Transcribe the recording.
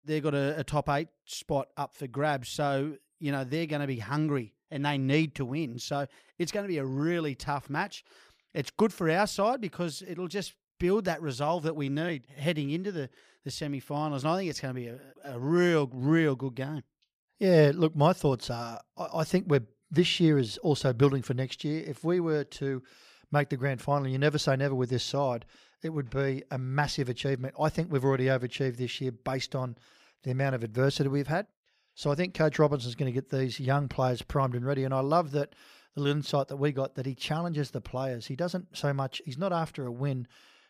They've got a, a top eight spot up for grabs. So, you know, they're going to be hungry and they need to win. So, it's going to be a really tough match. It's good for our side because it'll just. Build that resolve that we need heading into the, the semi finals. And I think it's going to be a, a real, real good game. Yeah, look, my thoughts are I, I think we're this year is also building for next year. If we were to make the grand final, you never say never with this side, it would be a massive achievement. I think we've already overachieved this year based on the amount of adversity we've had. So I think Coach Robinson's going to get these young players primed and ready. And I love that the little insight that we got that he challenges the players. He doesn't so much, he's not after a win.